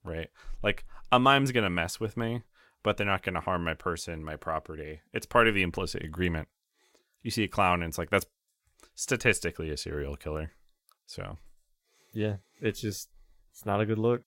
right? Like a mime's going to mess with me, but they're not going to harm my person, my property. It's part of the implicit agreement. You see a clown, and it's like, that's statistically a serial killer. So. Yeah, it's just it's not a good look